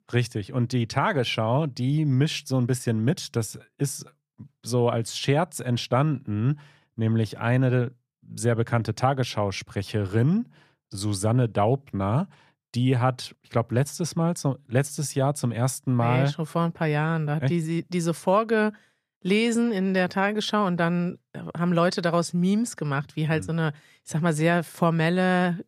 Richtig. Und die Tagesschau, die mischt so ein bisschen mit. Das ist so als Scherz entstanden, nämlich eine sehr bekannte Tagesschausprecherin, Susanne Daubner, die hat, ich glaube, letztes Mal, zum, letztes Jahr zum ersten Mal. Hey, schon vor ein paar Jahren. Da hat Echt? die diese so vorgelesen in der Tagesschau und dann haben Leute daraus Memes gemacht, wie halt mhm. so eine, ich sag mal, sehr formelle,